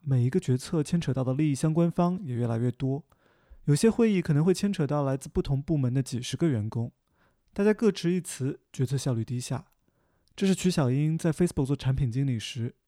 每一个决策牵扯到的利益相关方也越来越多，有些会议可能会牵扯到来自不同部门的几十个员工，大家各执一词，决策效率低下。这是曲小英在 Facebook 做产品经理时